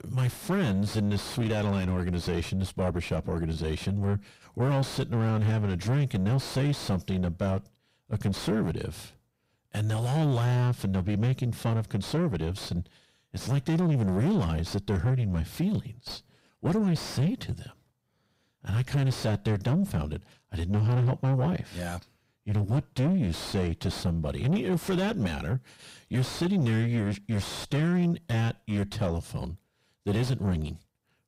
uh, my friends in this Sweet Adeline organization, this barbershop organization, where we're all sitting around having a drink, and they'll say something about a conservative." and they'll all laugh and they'll be making fun of conservatives and it's like they don't even realize that they're hurting my feelings what do i say to them and i kind of sat there dumbfounded i didn't know how to help my wife. yeah. you know what do you say to somebody and for that matter you're sitting there you're, you're staring at your telephone that isn't ringing